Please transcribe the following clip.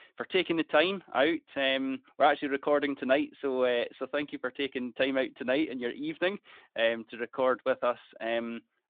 for taking the time out. Um, we're actually recording tonight, so uh, so thank you for taking time out tonight and your evening um, to record with us. Um,